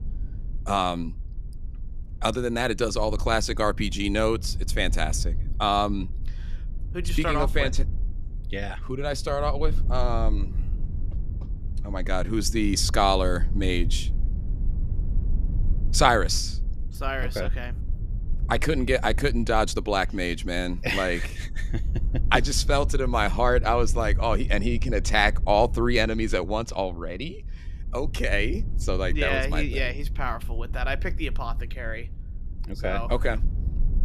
Um, other than that, it does all the classic RPG notes, it's fantastic. Um, who did start of off? Fanta- with? Yeah, who did I start out with? Um, oh my god, who's the scholar mage? Cyrus, Cyrus, okay. okay i couldn't get i couldn't dodge the black mage man like i just felt it in my heart i was like oh he, and he can attack all three enemies at once already okay so like yeah, that was my he, thing. yeah he's powerful with that i picked the apothecary okay so. okay